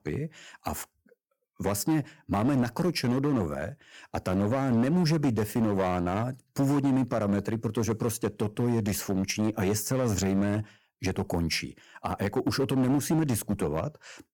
a v Vlastně máme nakročeno do nové a ta nová nemůže být definována původními parametry, protože prostě toto je dysfunkční a je zcela zřejmé, že to končí. A jako už o tom nemusíme diskutovat,